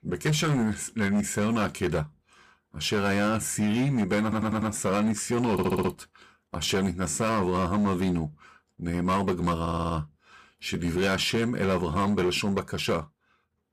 בקשר לניס... לניסיון העקדה, אשר היה עשירי מבין עשרה ניסיונות, אשר נתנסה אברהם אבינו, נאמר בגמרא, שדברי השם אל אברהם בלשון בקשה,